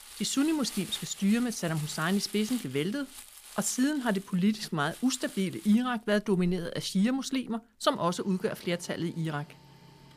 De sunnimuslimske styre med Saddam Hussein i spidsen blev væltet, og siden har det politisk meget ustabile Irak været domineret af shia-muslimer, som også udgør flertallet i Irak.